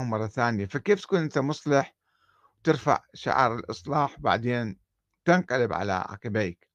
مرة ثانية فكيف تكون أنت مصلح وترفع شعار الإصلاح وبعدين تنقلب على عقبيك